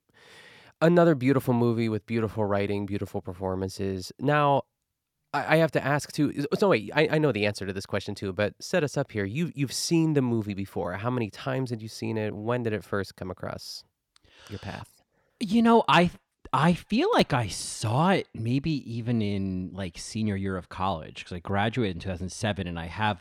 another beautiful movie with beautiful writing, beautiful performances. Now, I have to ask too. So, wait, I, I know the answer to this question too, but set us up here. You've, you've seen the movie before. How many times had you seen it? When did it first come across your path? You know, I. I feel like I saw it, maybe even in like senior year of college, because I graduated in two thousand seven, and I have